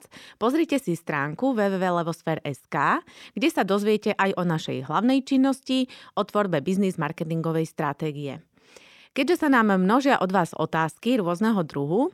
pozrite si stránku www.levosfer.sk, kde sa dozviete aj o našej hlavnej činnosti o tvorbe biznis marketingovej stratégie. Keďže sa nám množia od vás otázky rôzneho druhu,